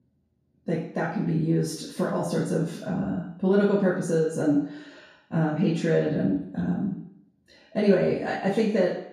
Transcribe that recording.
they, that can be used for all sorts of uh, political purposes and um, hatred. And um... anyway, I, I think that